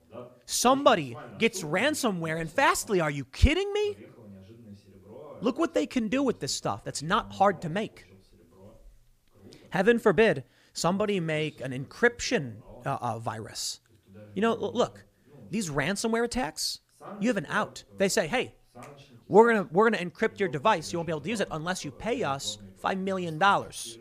somebody gets ransomware and Fastly. Are you kidding me? Look what they can do with this stuff that's not hard to make. Heaven forbid somebody make an encryption uh, uh, virus. You know, l- look, these ransomware attacks, you have an out. They say, hey, we're going we're gonna to encrypt your device. You won't be able to use it unless you pay us $5 million.